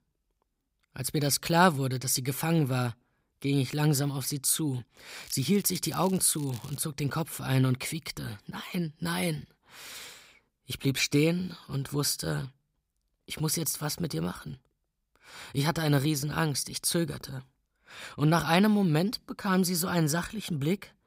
Als mir das klar wurde, dass sie gefangen war, ging ich langsam auf sie zu. Sie hielt sich die Augen zu und zog den Kopf ein und quiekte: Nein, nein. Ich blieb stehen und wusste. Ich muss jetzt was mit dir machen. Ich hatte eine Riesenangst, ich zögerte. Und nach einem Moment bekam sie so einen sachlichen Blick,